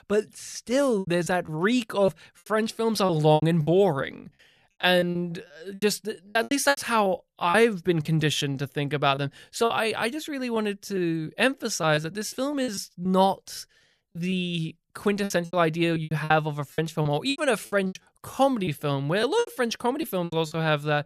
But still, there's that reek of French films are long and boring. And just at least that's how I've been conditioned to think about them. So I, I just really wanted to emphasize that this film is not the quintessential idea you have of a french film or even a french comedy film where a lot of french comedy films also have that